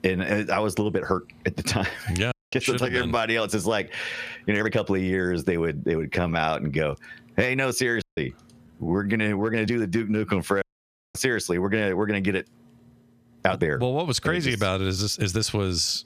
and I was a little bit hurt at the time. Yeah, just like been. everybody else It's like, you know, every couple of years they would they would come out and go, hey, no, seriously. We're gonna we're gonna do the Duke Nukem forever. seriously, we're gonna we're gonna get it out there. Well, what was crazy just, about it is this is this was